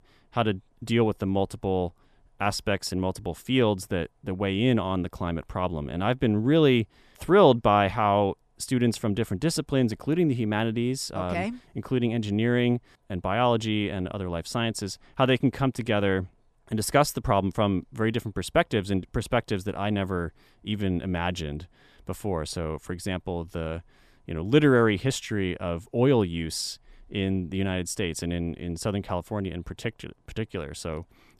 how to deal with the multiple Aspects in multiple fields that, that weigh in on the climate problem. And I've been really thrilled by how students from different disciplines, including the humanities, okay. um, including engineering and biology and other life sciences, how they can come together and discuss the problem from very different perspectives and perspectives that I never even imagined before. So, for example, the you know literary history of oil use in the United States and in, in Southern California in particular. particular. So